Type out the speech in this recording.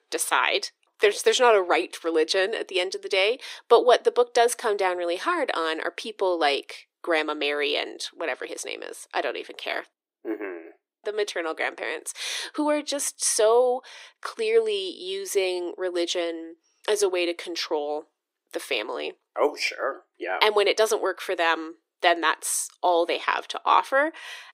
decide. there's There's not a right religion at the end of the day, but what the book does come down really hard on are people like Grandma Mary and whatever his name is. I don't even care. Mm-hmm. the maternal grandparents who are just so clearly using religion as a way to control the family. Oh, sure. yeah. And when it doesn't work for them, then that's all they have to offer.